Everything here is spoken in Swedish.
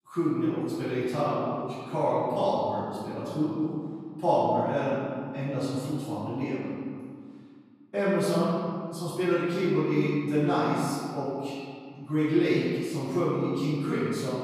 sjunger och spelar gitarr och Carl Palmer spelar trummor. Palmer är den enda som fortfarande lever. Emerson som spelade keyboard i The Nice och Greg Lake som sjöng i King Crimson